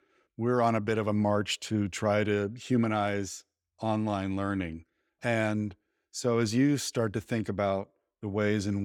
we're on a bit of a march to try to humanize online learning and so as you start to think about the ways in